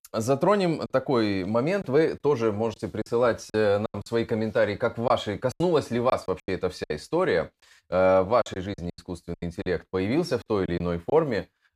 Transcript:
затронем такой момент. Вы тоже можете присылать нам свои комментарии, как вашей Коснулась ли вас вообще эта вся история? В вашей жизни искусственный интеллект появился в той или иной форме.